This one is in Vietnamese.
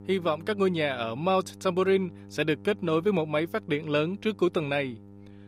hy vọng các ngôi nhà ở Mount Tambourine sẽ được kết nối với một máy phát điện lớn trước cuối tuần này.